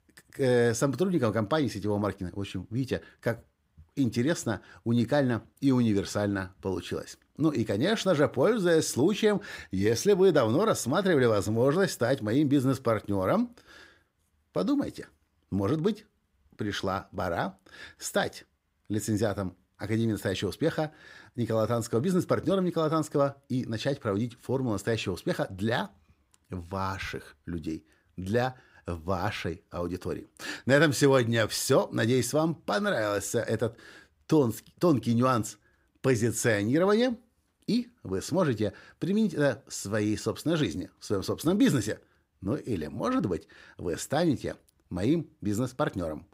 самотрудников компании сетевого маркетинга в общем видите, как интересно, уникально и универсально получилось. Ну и, конечно же, пользуясь случаем, если вы давно рассматривали возможность стать моим бизнес-партнером, подумайте, может быть, пришла пора стать лицензиатом Академии настоящего успеха Никола Танского, бизнес-партнером Никола Танского и начать проводить формулу настоящего успеха для ваших людей, для вашей аудитории. На этом сегодня все. Надеюсь, вам понравился этот тонкий, тонкий нюанс позиционирования, и вы сможете применить это в своей собственной жизни, в своем собственном бизнесе. Ну или, может быть, вы станете моим бизнес-партнером.